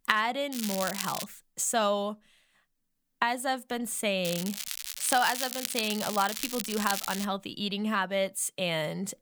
add in more health. So as i've been saying, so as i've been saying a lot of people do have unhealthy eating habits and